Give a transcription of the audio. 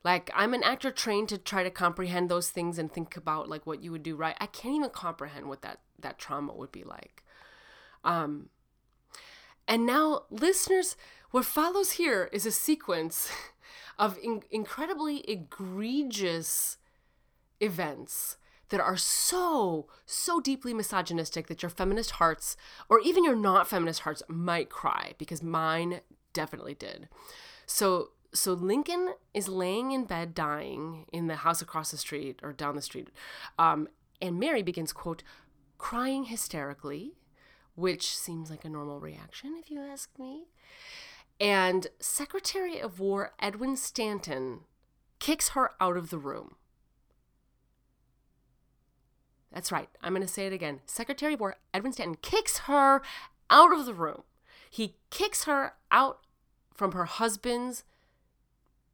like i'm an actor trained to try to comprehend those things and think about like what you would do right i can't even comprehend what that that trauma would be like um and now listeners what follows here is a sequence of in- incredibly egregious events that are so so deeply misogynistic that your feminist hearts or even your not feminist hearts might cry because mine definitely did so so lincoln is laying in bed dying in the house across the street or down the street um, and mary begins quote crying hysterically which seems like a normal reaction if you ask me and Secretary of War Edwin Stanton kicks her out of the room. That's right. I'm going to say it again. Secretary of War Edwin Stanton kicks her out of the room. He kicks her out from her husband's